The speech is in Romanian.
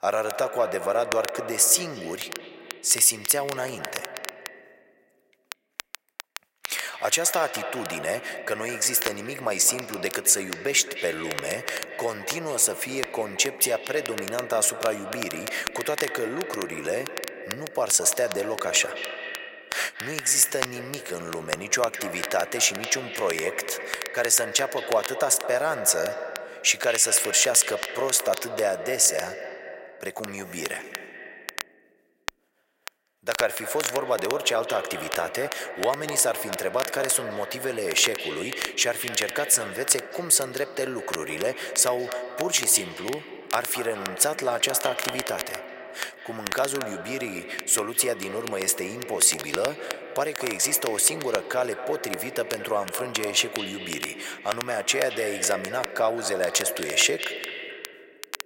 ar arăta cu adevărat doar cât de singuri se simțeau înainte. Această atitudine că nu există nimic mai simplu decât să iubești pe lume, continuă să fie concepția predominantă asupra iubirii, cu toate că lucrurile nu par să stea deloc așa. Nu există nimic în lume, nicio activitate și niciun proiect care să înceapă cu atâta speranță și care să sfârșească prost atât de adesea, precum iubirea. Dacă ar fi fost vorba de orice altă activitate, oamenii s-ar fi întrebat care sunt motivele eșecului și ar fi încercat să învețe cum să îndrepte lucrurile, sau, pur și simplu, ar fi renunțat la această activitate. Cum, în cazul iubirii, soluția din urmă este imposibilă, pare că există o singură cale potrivită pentru a înfrânge eșecul iubirii, anume aceea de a examina cauzele acestui eșec